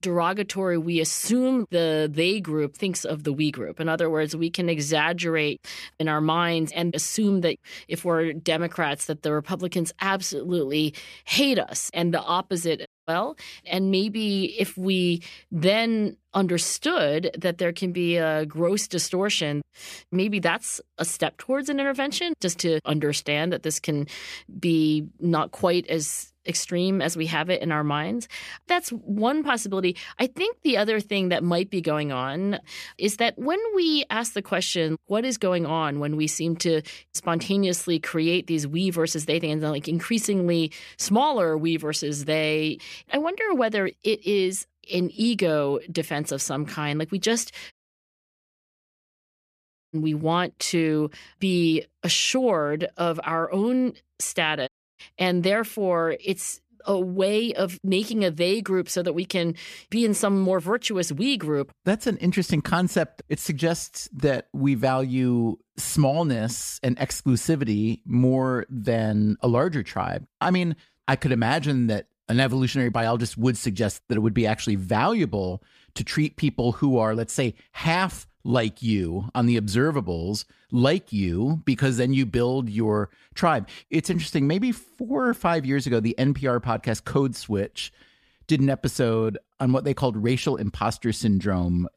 derogatory we assume the they group thinks of the we group. In other words, we can exaggerate in our minds and assume that if we're democrats that the republicans absolutely hate us and the opposite well. And maybe if we then Understood that there can be a gross distortion. Maybe that's a step towards an intervention, just to understand that this can be not quite as extreme as we have it in our minds. That's one possibility. I think the other thing that might be going on is that when we ask the question, what is going on when we seem to spontaneously create these we versus they things, and then like increasingly smaller we versus they, I wonder whether it is. An ego defense of some kind. Like we just and we want to be assured of our own status. And therefore, it's a way of making a they group so that we can be in some more virtuous we group. That's an interesting concept. It suggests that we value smallness and exclusivity more than a larger tribe. I mean, I could imagine that. An evolutionary biologist would suggest that it would be actually valuable to treat people who are, let's say, half like you on the observables, like you, because then you build your tribe. It's interesting. Maybe four or five years ago, the NPR podcast Code Switch did an episode on what they called racial imposter syndrome.